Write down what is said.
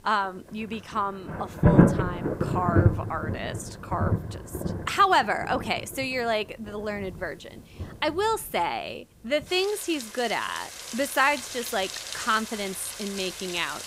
um, you become a full-time carve artist carve just however okay so you're like the learned virgin i will say the things he's good at Besides just like confidence in making out,